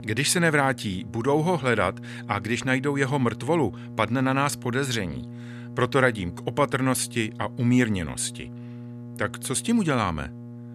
Když se nevrátí, budou ho hledat a když najdou jeho mrtvolu, padne na nás podezření. Proto radím k opatrnosti a umírněnosti. Tak co s tím uděláme?